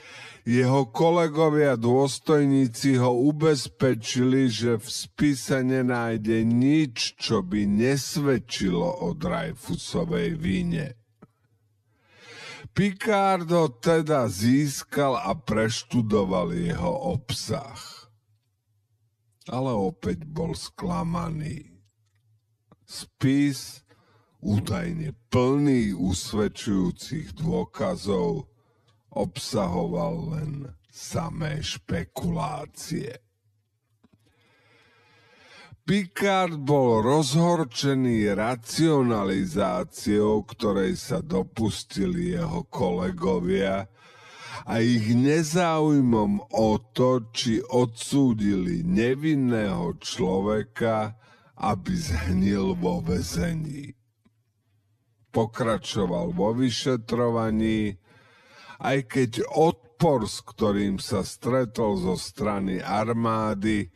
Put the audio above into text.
Jeho kolegovia dôstojníci ho ubezpečili, že v spise nenájde nič, čo by nesvedčilo o Dreyfusovej vine. Picardo teda získal a preštudoval jeho obsah. Ale opäť bol sklamaný. Spis, údajne plný usvedčujúcich dôkazov, obsahoval len samé špekulácie. Picard bol rozhorčený racionalizáciou, ktorej sa dopustili jeho kolegovia a ich nezáujmom o to, či odsúdili nevinného človeka, aby zhnil vo vezení. Pokračoval vo vyšetrovaní, aj keď odpor, s ktorým sa stretol zo strany armády,